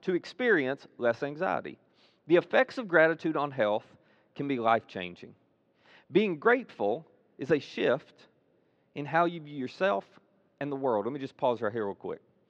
to experience less anxiety, the effects of gratitude on health can be life changing. Being grateful is a shift in how you view yourself and the world. Let me just pause right here, real quick.